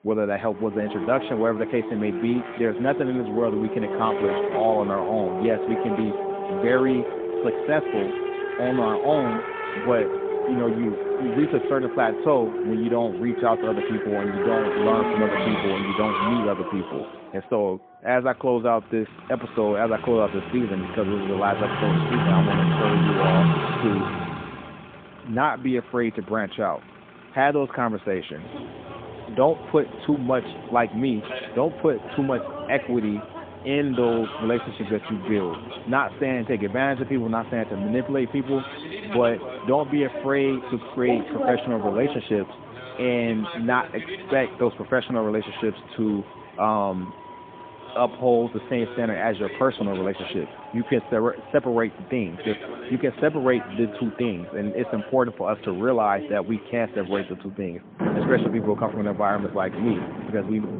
whether that help was an introduction, whatever the case it may be, there's nothing in this world that we can accomplish all on our own. Yes, we can be very successful on our own, but you know you reach a certain plateau when you don't reach out to other people and you don't learn from other people and you don't meet other people. And so, as I close out this episode, as I close out this season, because this is the last episode of the season, I want to encourage you all to not be afraid to branch out. Have those conversations. Don't put too much, like me, don't put too much equity in those relationships that you build. Not saying take advantage of people, not saying to manipulate people, but don't be afraid to create professional relationships and not expect those professional relationships to, um, uphold the same standard as your personal relationships. You can se- separate the thing. This you can separate the two things and it's important for us to realize that we can separate the two things. Especially people who come from environments like me because we